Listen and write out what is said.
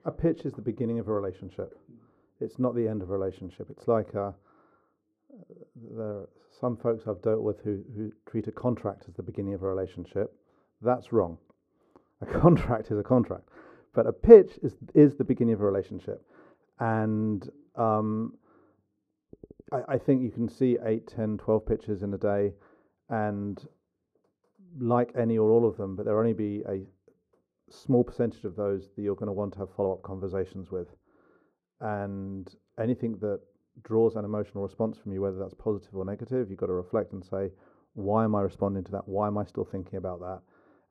A pitch is the beginning of a relationship, it's not the end of a relationship. It's like a there are some folks I've dealt with who who treat a contract as the beginning of a relationship. That's wrong. A contract is a contract, but a pitch is is the beginning of a relationship. And um, I, I think you can see 8, 10, 12 pitches in a day, and like any or all of them, but there will only be a small percentage of those that you're going to want to have follow up conversations with. And anything that Draws an emotional response from you, whether that's positive or negative. You've got to reflect and say, Why am I responding to that? Why am I still thinking about that?